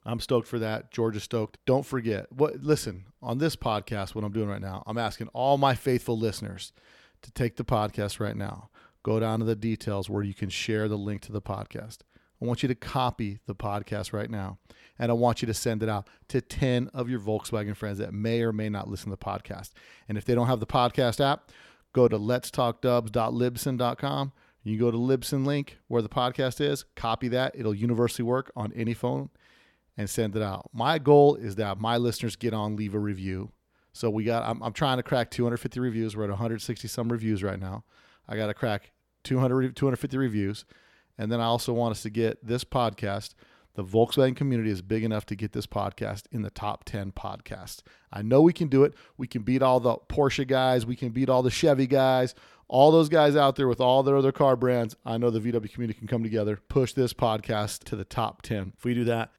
i'm stoked for that georgia stoked don't forget what listen on this podcast what i'm doing right now i'm asking all my faithful listeners to take the podcast right now go down to the details where you can share the link to the podcast i want you to copy the podcast right now and i want you to send it out to 10 of your volkswagen friends that may or may not listen to the podcast and if they don't have the podcast app go to dubs.libson.com. you can go to libson link where the podcast is copy that it'll universally work on any phone and send it out my goal is that my listeners get on leave a review so we got i'm, I'm trying to crack 250 reviews we're at 160 some reviews right now i got to crack 200, 250 reviews and then I also want us to get this podcast. The Volkswagen community is big enough to get this podcast in the top 10 podcasts. I know we can do it. We can beat all the Porsche guys, we can beat all the Chevy guys. All those guys out there with all their other car brands, I know the VW community can come together, push this podcast to the top ten. If we do that,